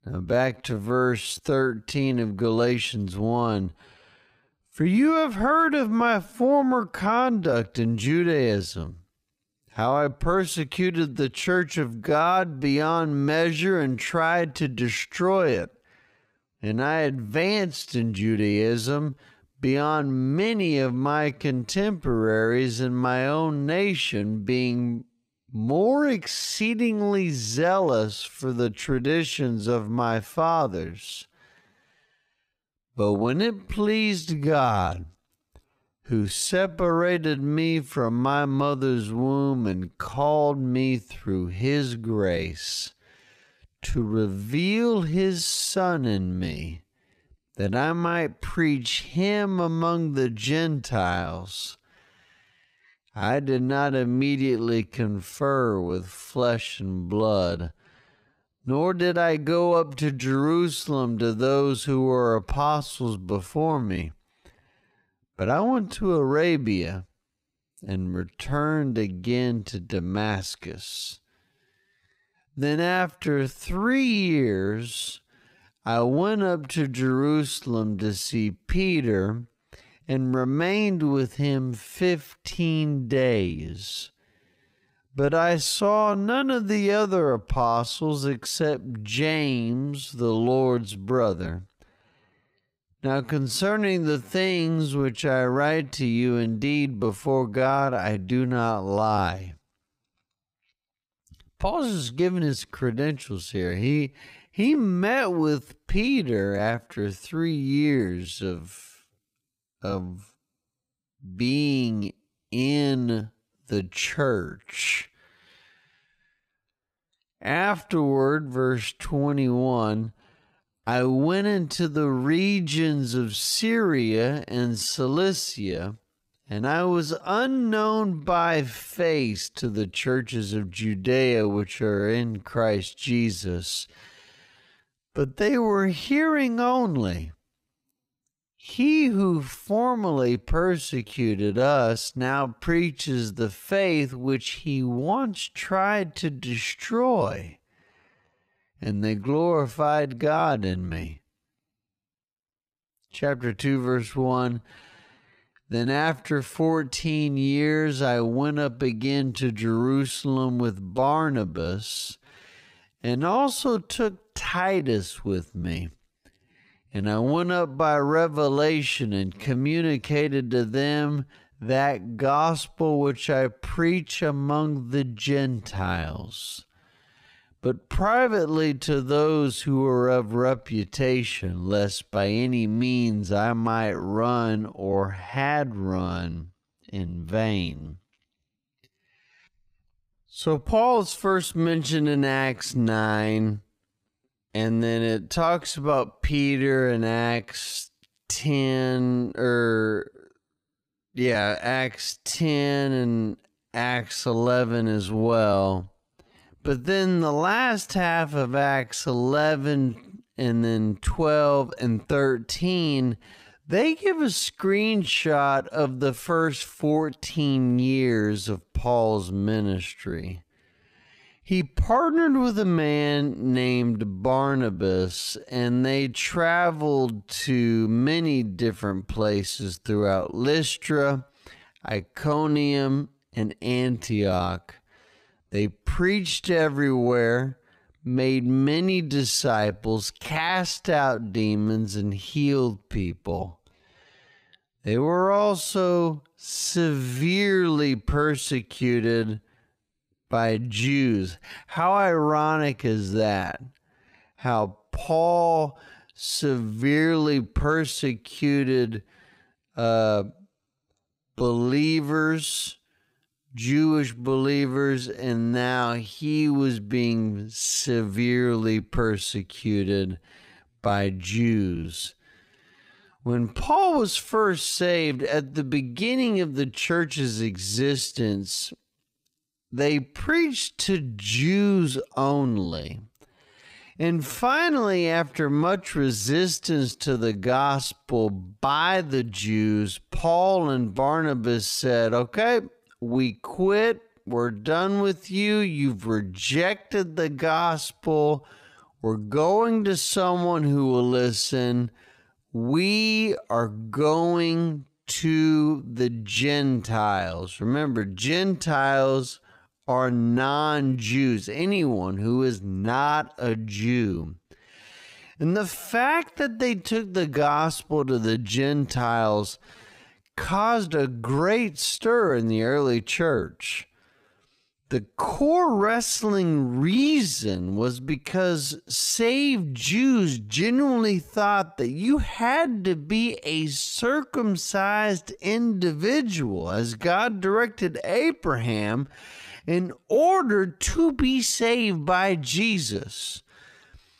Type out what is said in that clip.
Now, back to verse 13 of Galatians 1 For you have heard of my former conduct in Judaism how I persecuted the church of God beyond measure and tried to destroy it, and I advanced in Judaism beyond many of my contemporaries in my own nation, being more exceedingly zealous for the traditions of my fathers. But when it pleased God, who separated me from my mother's womb and called me through His grace, to reveal His Son in me, that I might preach Him among the Gentiles, I did not immediately confer with flesh and blood. Nor did I go up to Jerusalem to those who were apostles before me, but I went to Arabia, and returned again to Damascus. Then after three years I went up to Jerusalem to see Peter, and remained with him fifteen days. But I saw none of the other apostles except James, the Lord's brother. Now concerning the things which I write to you indeed before God I do not lie. Paul's just given his credentials here. He he met with Peter after three years of of being in the church. Afterward, verse 21, I went into the regions of Syria and Cilicia, and I was unknown by face to the churches of Judea which are in Christ Jesus, but they were hearing only. He who formerly persecuted us now preaches the faith which he once tried to destroy, and they glorified God in me. Chapter 2, verse 1 then after fourteen years i went up again to jerusalem with barnabas and also took titus with me and i went up by revelation and communicated to them that gospel which i preach among the gentiles but privately to those who are of reputation lest by any means i might run or had run in vain. so paul is first mentioned in acts nine and then it talks about peter in acts ten or yeah acts ten and acts eleven as well. But then the last half of Acts 11 and then 12 and 13, they give a screenshot of the first 14 years of Paul's ministry. He partnered with a man named Barnabas and they traveled to many different places throughout Lystra, Iconium, and Antioch. They preached everywhere, made many disciples, cast out demons, and healed people. They were also severely persecuted by Jews. How ironic is that? How Paul severely persecuted uh, believers, Jewish believers, and now he was being severely persecuted by Jews. When Paul was first saved, at the beginning of the church's existence, they preached to Jews only. And finally, after much resistance to the gospel by the Jews, Paul and Barnabas said, Okay, we quit, we're done with you, you've rejected the gospel, we're going to someone who will listen. We are going to the Gentiles. Remember, Gentiles are non Jews, anyone who is not a Jew. And the fact that they took the gospel to the Gentiles caused a great stir in the early church. The core wrestling reason was because saved Jews genuinely thought that you had to be a circumcised individual, as God directed Abraham, in order to be saved by Jesus.